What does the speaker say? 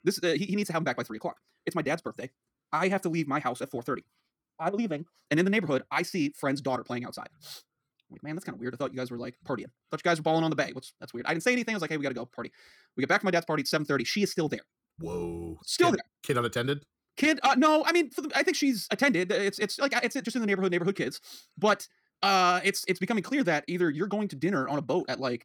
this uh, he he needs to have him back by three o'clock. It's my dad's birthday. I have to leave my house at four thirty. I'm leaving, and in the neighborhood, I see friend's daughter playing outside. Like man, that's kind of weird. I thought you guys were like partying. Thought you guys were balling on the bay. What's that's weird. I didn't say anything. I was like, hey, we gotta go party. We get back from my dad's party at seven thirty. She is still there. Whoa, still kid, there. Kid unattended. Kid, uh, no. I mean, for the, I think she's attended. It's it's like it's just in the neighborhood. Neighborhood kids, but uh it's it's becoming clear that either you're going to dinner on a boat at like